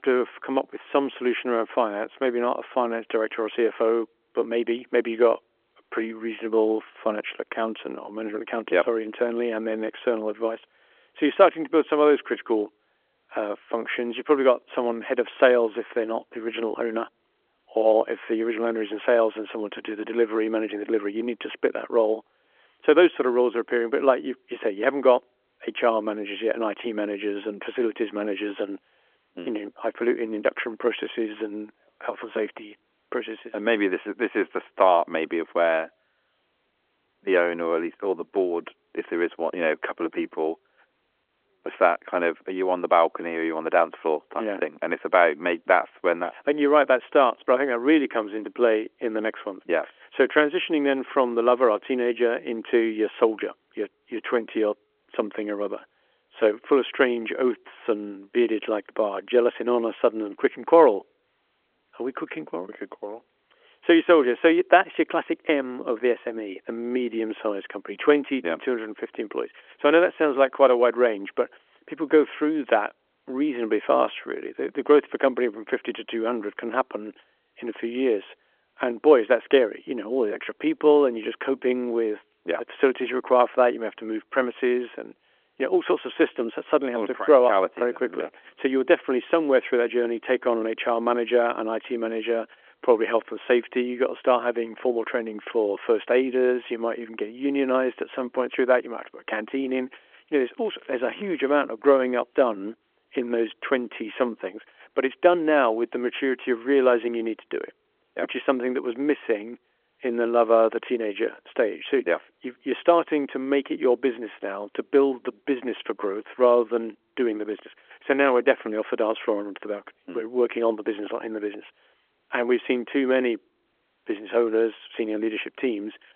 to have come up with some solution around finance. Maybe not a finance director or CFO, but maybe maybe you got a pretty reasonable financial accountant or management accountant, yeah. sorry, internally, and then external advice. So you're starting to build some of those critical uh, functions. You've probably got someone head of sales, if they're not the original owner. Or if the original owner is in sales and someone to do the delivery, managing the delivery, you need to split that role. So those sort of roles are appearing. But like you, you say, you haven't got HR managers yet, and IT managers, and facilities managers, and mm. you know, high polluting induction processes, and health and safety processes. And maybe this is this is the start, maybe of where the owner, or at least or the board, if there is one, you know, a couple of people. Was that kind of are you on the balcony or are you on the dance floor type yeah. thing? And it's about mate that's when that And you're right that starts, but I think that really comes into play in the next one. Yeah. So transitioning then from the lover or teenager into your soldier, your are twenty or something or other. So full of strange oaths and bearded like the bar, jealous in honour, sudden and quick in quarrel. Are we quick in quarrel? Wicked quarrel. So, you soldier. So, you, that's your classic M of the SME, the medium sized company, 20 to yeah. 250 employees. So, I know that sounds like quite a wide range, but people go through that reasonably fast, really. The, the growth of a company from 50 to 200 can happen in a few years. And boy, is that scary. You know, all these extra people, and you're just coping with yeah. the facilities you require for that. You may have to move premises and. You know, all sorts of systems that suddenly have to grow up very quickly. So you'll definitely somewhere through that journey take on an HR manager, an IT manager, probably health and safety. You've got to start having formal training for first aiders. You might even get unionized at some point through that. You might have to put a canteen in. You know, there's also there's a huge amount of growing up done in those twenty somethings, but it's done now with the maturity of realizing you need to do it. Yeah. Which is something that was missing. In the lover, the teenager stage, so yeah. you, you're starting to make it your business now to build the business for growth rather than doing the business. So now we're definitely off the dance floor and onto the balcony. Mm. We're working on the business, not like in the business. And we've seen too many business owners, senior leadership teams,